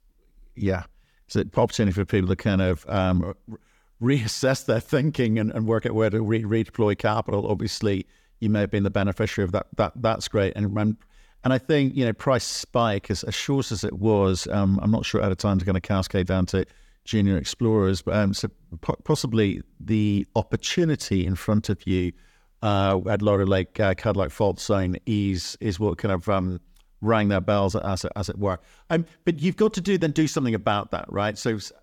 yeah, So opportunity for people to kind of um, reassess their thinking and, and work out where to re- redeploy capital. Obviously, you may have been the beneficiary of that. that. That's great. And and I think, you know, price spike, as, as short as it was, um, I'm not sure how the time to going kind to of cascade down to junior explorers. but um, So, po- possibly the opportunity in front of you uh, at like Lake uh, Cadillac Fault Zone is, is what kind of. Um, Rang their bells as it, as it were. Um, but you've got to do then do something about that, right? So